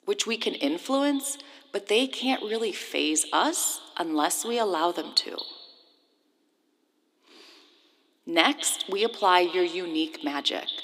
which we can influence, but they can't really phase us unless we allow them to. Next, we apply your unique magic,